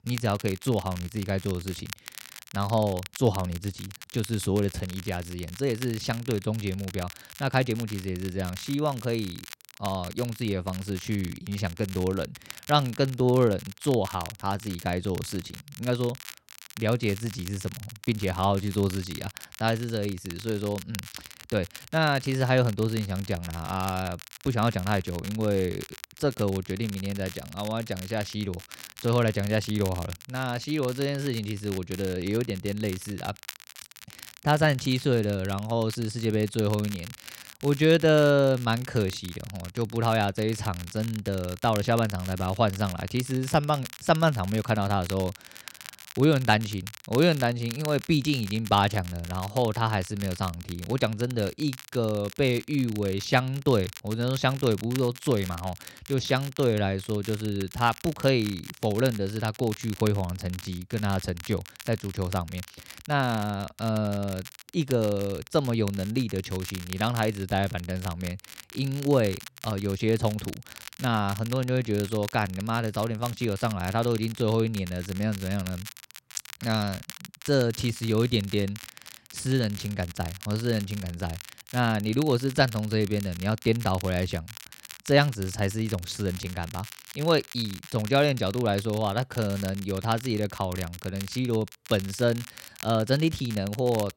你只要可以做好你自己该做的事情，然后做好你自己，就是所谓的成一家之言，这也是相对终极目标。那开节目其实也是这样，希望可以。哦、呃，用自己的方式去影响更多人，让更多人做好他自己该做的事情。应该说，了解自己是什么，并且好好去做自己啊，大概是这个意思。所以说，嗯，对。那其实还有很多事情想讲啦、啊，啊，不想要讲太久，因为这个我决定明天再讲啊。我要讲一下 C 罗，最后来讲一下 C 罗好了。那 C 罗这件事情，其实我觉得也有点点类似啊。他三十七岁了，然后是世界杯最后一年。我觉得蛮可惜的吼，就葡萄牙这一场，真的到了下半场才把他换上来。其实上半上半场没有看到他的时候，我有点担心，我有点担心，因为毕竟已经八强了，然后他还是没有上场踢。我讲真的，一个被誉为相对，我那时相对不是说最嘛哦，就相对来说，就是他不可以否认的是，他过去辉煌成绩跟他的成就在足球上面。那呃。一个这么有能力的球星，你让他一直待在板凳上面，因为呃有些冲突，那很多人就会觉得说，干你妈的，早点放西罗上来，他都已经最后一年了，怎么样怎么样呢？那这其实有一点点私人情感在，我私人情感在。那你如果是赞同这边的，你要颠倒回来想，这样子才是一种私人情感吧？因为以总教练角度来说的话，他可能有他自己的考量，可能西罗。本身，呃，整体体能或